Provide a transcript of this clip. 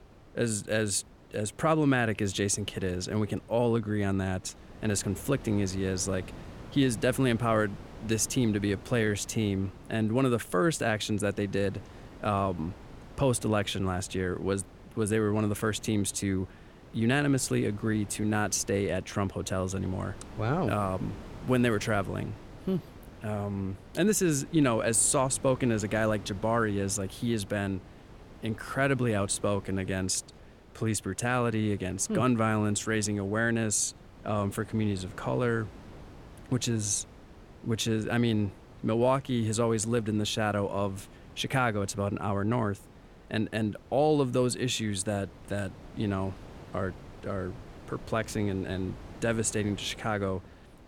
As as as problematic as Jason Kidd is, and we can all agree on that. And as conflicting as he is, like he has definitely empowered this team to be a players' team. And one of the first actions that they did um, post election last year was was they were one of the first teams to unanimously agree to not stay at Trump hotels anymore. Wow! Um, when they were traveling. Hmm. Um, and this is, you know, as soft-spoken as a guy like Jabari is. Like he has been incredibly outspoken against police brutality, against hmm. gun violence, raising awareness um, for communities of color. Which is, which is, I mean, Milwaukee has always lived in the shadow of Chicago. It's about an hour north, and, and all of those issues that that you know are are perplexing and, and devastating to Chicago.